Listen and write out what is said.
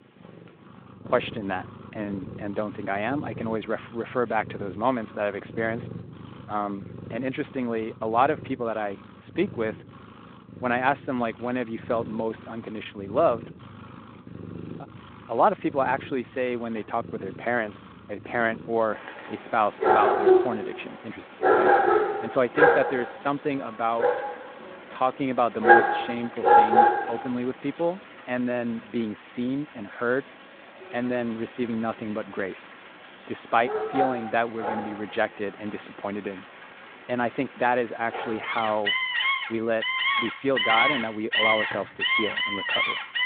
question that and and don't think I am. I can always ref- refer back to those moments that I've experienced. Um, and interestingly, a lot of people that I speak with. When I ask them, like, when have you felt most unconditionally loved? A lot of people actually say when they talk with their parents, a parent or a spouse about their porn addiction. Interesting, right? And so I think that there's something about talking about the most shameful things openly with people and then being seen and heard and then receiving nothing but grace despite feeling that we're going to be rejected and disappointed in. And I think that is actually how we let we feel god and that we allow ourselves to heal and recover